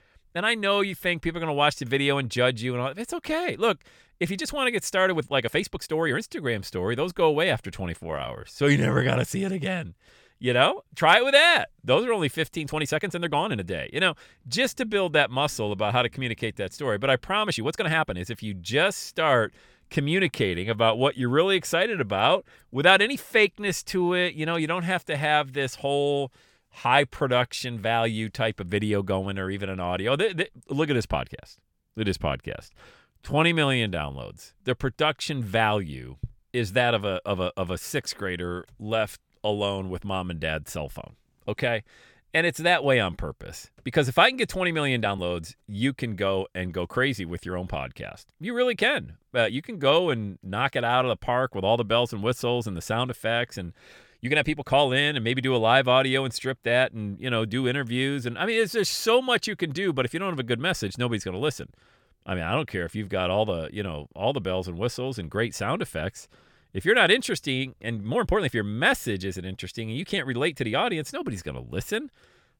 And I know you think people are going to watch the video and judge you and all It's okay. Look, if you just want to get started with like a Facebook story or Instagram story, those go away after 24 hours. So you never got to see it again you know try it with that those are only 15 20 seconds and they're gone in a day you know just to build that muscle about how to communicate that story but i promise you what's going to happen is if you just start communicating about what you're really excited about without any fakeness to it you know you don't have to have this whole high production value type of video going or even an audio they, they, look at this podcast look at this podcast 20 million downloads the production value is that of a of a of a sixth grader left alone with mom and Dad's cell phone. okay And it's that way on purpose because if I can get 20 million downloads, you can go and go crazy with your own podcast. You really can but uh, you can go and knock it out of the park with all the bells and whistles and the sound effects and you can have people call in and maybe do a live audio and strip that and you know do interviews and I mean, there's just so much you can do, but if you don't have a good message, nobody's gonna listen. I mean, I don't care if you've got all the you know all the bells and whistles and great sound effects. If you're not interesting and more importantly if your message isn't interesting and you can't relate to the audience, nobody's going to listen.